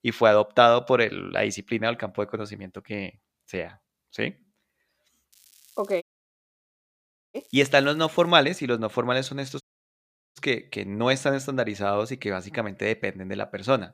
y fue adoptado por el, la disciplina o el campo de conocimiento que sea ¿sí? Okay. y están los no formales, y los no formales son estos que, que no están estandarizados y que básicamente dependen de la persona